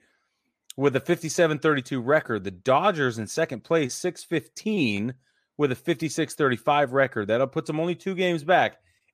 with a 5732 record the dodgers in second place 615 with a 5635 record that will put them only 2 games back